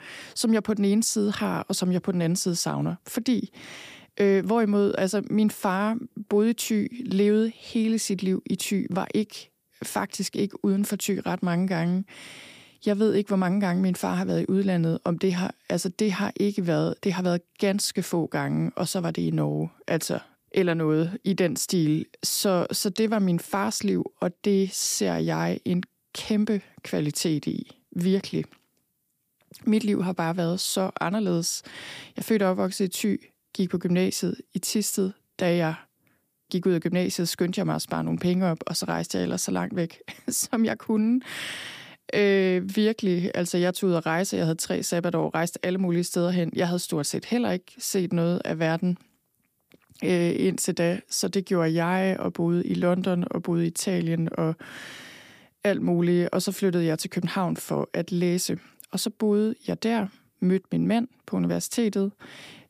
som jeg på den ene side har, og som jeg på den anden side savner. Fordi, øh, hvorimod, altså min far boede i Thy, levede hele sit liv i Thy, var ikke, faktisk ikke uden for Thy ret mange gange. Jeg ved ikke, hvor mange gange min far har været i udlandet, om det har, altså det har ikke været, det har været ganske få gange, og så var det i Norge. Altså, eller noget i den stil. Så, så, det var min fars liv, og det ser jeg en kæmpe kvalitet i. Virkelig. Mit liv har bare været så anderledes. Jeg fødte opvokset i Thy, gik på gymnasiet i Tisted. Da jeg gik ud af gymnasiet, skyndte jeg mig at spare nogle penge op, og så rejste jeg ellers så langt væk, som jeg kunne. Øh, virkelig. Altså, jeg tog ud og rejse. Jeg havde tre sabbatår, rejste alle mulige steder hen. Jeg havde stort set heller ikke set noget af verden. Indtil da. Så det gjorde jeg og boede i London og boede i Italien og alt muligt. Og så flyttede jeg til København for at læse. Og så boede jeg der, mødte min mand på universitetet.